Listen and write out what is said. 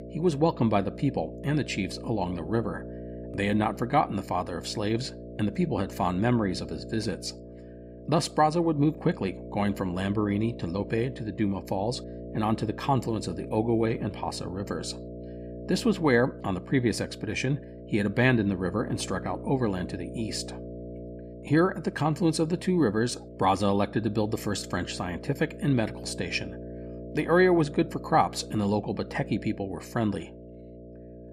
he was welcomed by the people and the chiefs along the river. they had not forgotten the father of slaves, and the people had fond memories of his visits. thus brazza would move quickly, going from lamborini to lopé to the duma falls, and on to the confluence of the ogowe and pasa rivers. this was where, on the previous expedition, he had abandoned the river and struck out overland to the east. here, at the confluence of the two rivers, brazza elected to build the first french scientific and medical station. The area was good for crops, and the local Bateki people were friendly.